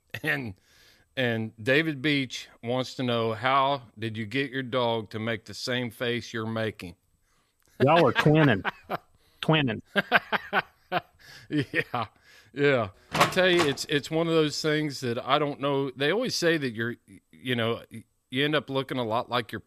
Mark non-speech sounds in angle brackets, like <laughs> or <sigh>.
and and David Beach wants to know how did you get your dog to make the same face you're making? Y'all are twinning, <laughs> twinning. <laughs> yeah, yeah. I'll tell you, it's it's one of those things that I don't know. They always say that you're, you know, you end up looking a lot like your